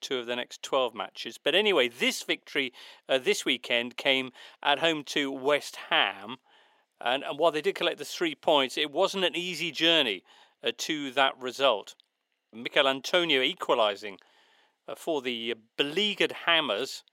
two of the next 12 matches. But anyway, this victory uh, this weekend came at home to West Ham. And, and while they did collect the three points, it wasn't an easy journey uh, to that result. Mikel Antonio equalising for the beleaguered hammers.